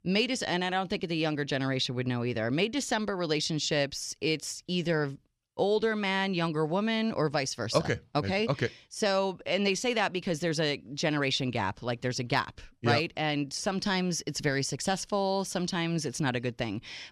May Dece- And I don't think the younger generation would know either. May December relationships, it's either. Older man, younger woman, or vice versa. Okay. Okay. Okay. So, and they say that because there's a generation gap, like there's a gap, right? Yep. And sometimes it's very successful. Sometimes it's not a good thing.